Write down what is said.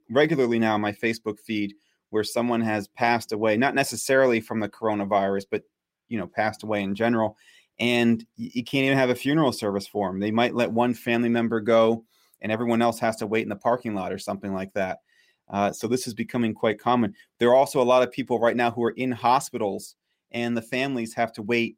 regularly now my Facebook feed where someone has passed away, not necessarily from the coronavirus, but you know passed away in general. And you can't even have a funeral service for them. They might let one family member go, and everyone else has to wait in the parking lot or something like that. Uh, so this is becoming quite common. There are also a lot of people right now who are in hospitals. And the families have to wait,